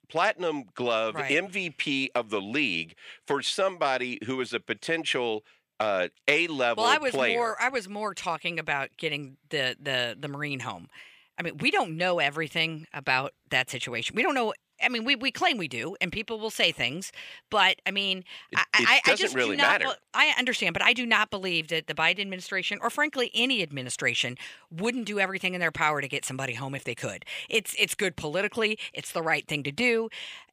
platinum glove right. MVP of the league for somebody who is a potential uh a level. Well, I was player. more I was more talking about getting the the the Marine home. I mean, we don't know everything about that situation. We don't know. I mean we, we claim we do and people will say things, but I mean I it I, doesn't I just really do not matter. I understand, but I do not believe that the Biden administration or frankly any administration wouldn't do everything in their power to get somebody home if they could. It's it's good politically, it's the right thing to do.